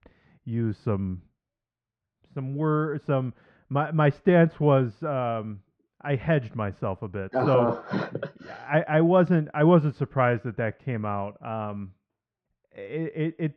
used some some words some my, my stance was um i hedged myself a bit uh-huh. so I, I wasn't i wasn't surprised that that came out um it, it, it,